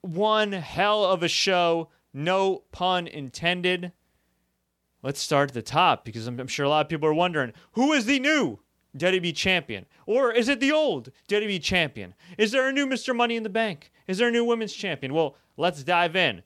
One hell of a show. No pun intended. Let's start at the top because I'm sure a lot of people are wondering who is the new WWE champion? Or is it the old WWE champion? Is there a new Mr. Money in the Bank? Is there a new women's champion? Well, let's dive in.